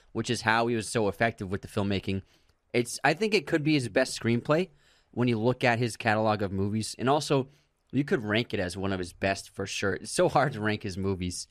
which is how he was so effective with the filmmaking. It's I think it could be his best screenplay when you look at his catalogue of movies. And also you could rank it as one of his best for sure. It's so hard to rank his movies.